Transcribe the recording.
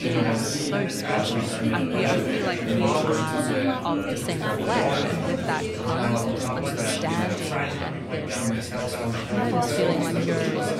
Is so special. I we I feel like we are of the same flesh. And with that comes this understanding and this, I don't know, this feeling like you're